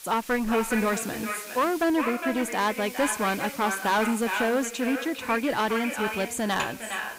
offering host endorsements, or run a reproduced ad like this one across thousands of shows to reach your target audience with Lips and Ads.